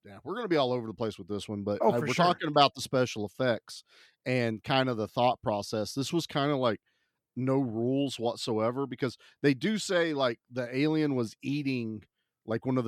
we're going to be all over the place with this one, but oh, I, we're sure. talking about the special effects and kind of the thought process. This was kind of like no rules whatsoever because they do say like the alien was eating like one of